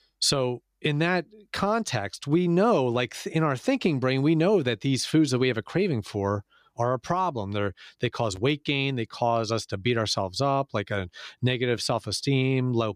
so in that context we know like th- in our thinking brain we know that these foods that we have a craving for are a problem. They they cause weight gain. They cause us to beat ourselves up, like a negative self esteem, low